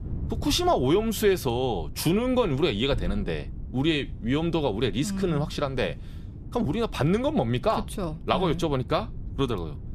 후쿠시마 그 오염수에서 주는 건 우리가 이해가 되는데 우리의 위험도가 우리의 리스크는 음. 확실한데 그럼 우리가 받는 건 뭡니까? 네. 라고 여쭤보니까 그러더라고요.